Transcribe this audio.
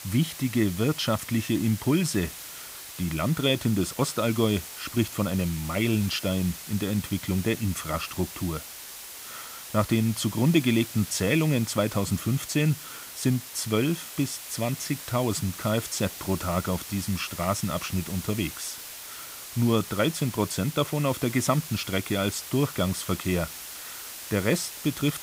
wichtige wirtschaftliche Impulse. Die Landrätin des Ostallgäu spricht von einem Meilenstein in der Entwicklung der Infrastruktur. Nach den zugrunde gelegten Zählungen 2015 sind zwölf bis 20.000 Kfz pro Tag auf diesem Straßenabschnitt unterwegs. Nur 13% Prozent davon auf der gesamten Strecke als Durchgangsverkehr. Der Rest